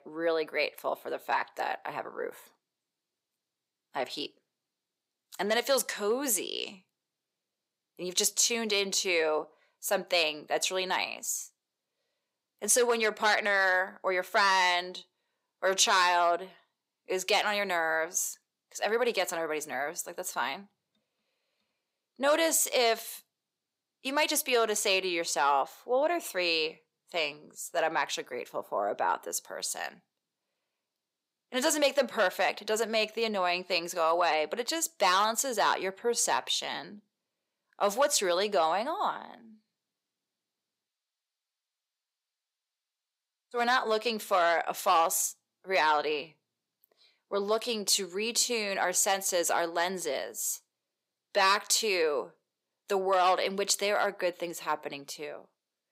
really grateful for the fact that I have a roof. I have heat. And then it feels cozy and you've just tuned into something that's really nice. And so when your partner or your friend or a child is getting on your nerves, cuz everybody gets on everybody's nerves, like that's fine. Notice if you might just be able to say to yourself, well, what are 3 things that I'm actually grateful for about this person? And it doesn't make them perfect, it doesn't make the annoying things go away, but it just balances out your perception of what's really going on so we're not looking for a false reality we're looking to retune our senses our lenses back to the world in which there are good things happening too